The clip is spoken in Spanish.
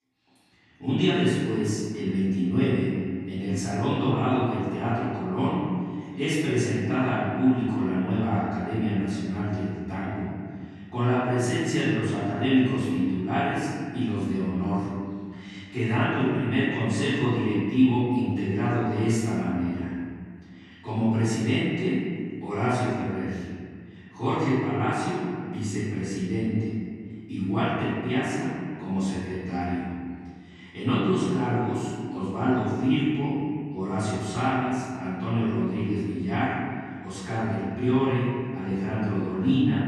Un día después, el 29, en el Salón Dorado del Teatro Colón, es presentada al público la nueva Academia Nacional del Tango, con la presencia de los académicos titulares y los de honor, quedando el primer consejo directivo integrado de esta manera. Como presidente, Horacio Ferrer. Jorge Palacio, vicepresidente y Walter Piazza como secretario. En otros cargos, Osvaldo Firpo, Horacio Salas, Antonio Rodríguez Villar, Oscar del Priore, Alejandro Dolina,